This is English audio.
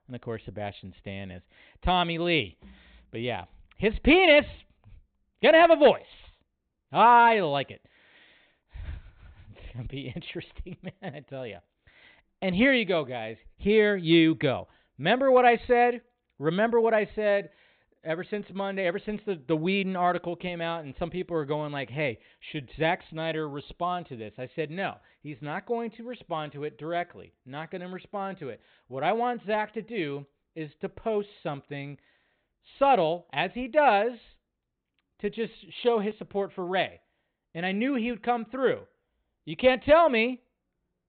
and of course Sebastian Stan is Tommy Lee. but yeah, his penis. Got to have a voice. I like it. It's going to be interesting, man, I tell you. And here you go, guys. Here you go. Remember what I said? Remember what I said ever since Monday, ever since the, the Whedon article came out and some people are going like, hey, should Zack Snyder respond to this? I said, no, he's not going to respond to it directly. Not going to respond to it. What I want Zach to do is to post something subtle as he does to just show his support for Ray. And I knew he would come through. You can't tell me